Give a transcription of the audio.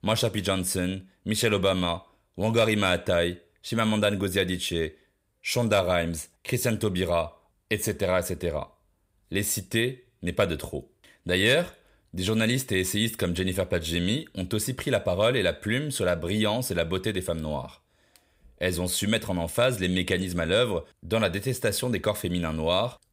marsha P. Johnson, Michelle Obama, Wangari Maathai, Chimamanda Ngozi Adichie, Shonda Rhimes, Christiane Taubira, etc. etc. Les citer n'est pas de trop. D'ailleurs, des journalistes et essayistes comme Jennifer Padgemi ont aussi pris la parole et la plume sur la brillance et la beauté des femmes noires. Elles ont su mettre en emphase les mécanismes à l'œuvre dans la détestation des corps féminins noirs